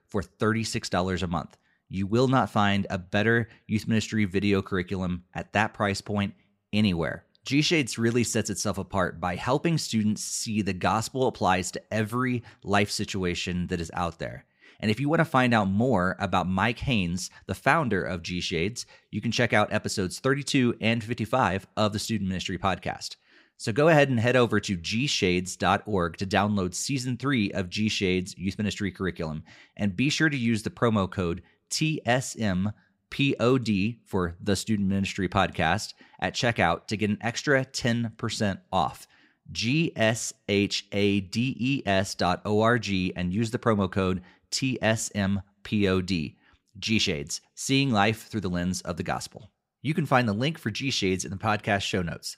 for $36 a month. You will not find a better youth ministry video curriculum at that price point anywhere. G Shades really sets itself apart by helping students see the gospel applies to every life situation that is out there. And if you want to find out more about Mike Haynes, the founder of G Shades, you can check out episodes 32 and 55 of the Student Ministry podcast. So go ahead and head over to gshades.org to download season three of G Shades Youth Ministry curriculum and be sure to use the promo code t-s-m-p-o-d for the student ministry podcast at checkout to get an extra 10% off g-s-h-a-d-e-s dot o-r-g and use the promo code t-s-m-p-o-d g-shades seeing life through the lens of the gospel you can find the link for g-shades in the podcast show notes